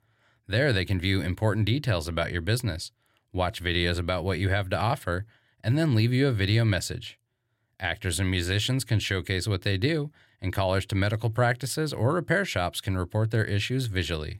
there they can view important details about your business watch videos about what you have to offer and then leave you a video message. Actors and musicians can showcase what they do, and callers to medical practices or repair shops can report their issues visually.